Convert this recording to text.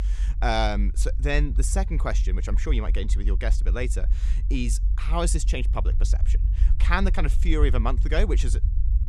um, so then the second question which i'm sure you might get into with your guest a bit later is how has this changed public perception can the kind of fury of a month ago which has